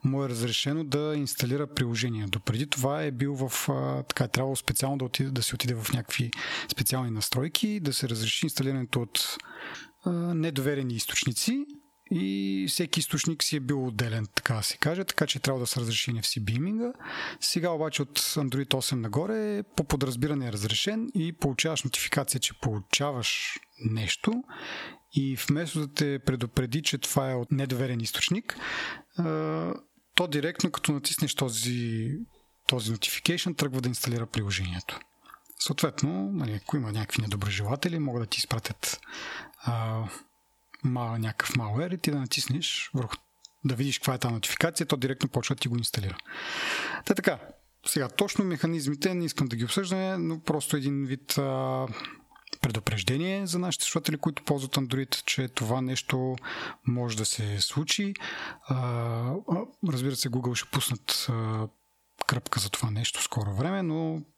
му е разрешено да инсталира приложения. Допреди това е бил в... А, така, е трябвало специално да, отиде, да се отиде в някакви специални настройки, да се разреши инсталирането от а, недоверени източници и всеки източник си е бил отделен, така да се каже, така че трябва да са разрешени в си Сега обаче от Android 8 нагоре по подразбиране е разрешен и получаваш нотификация, че получаваш нещо и вместо да те предупреди, че това е от недоверен източник, а, то директно като натиснеш този, този notification, тръгва да инсталира приложението. Съответно, нали, ако има някакви недоброжелатели, могат да ти изпратят някакъв malware и ти да натиснеш върху, да видиш каква е тази нотификация, то директно почва да ти го инсталира. Та е така, сега точно механизмите, не искам да ги обсъждаме, но просто един вид а, предупреждение за нашите слушатели, които ползват Android, че това нещо може да се случи. А, разбира се, Google ще пуснат а, кръпка за това нещо скоро време, но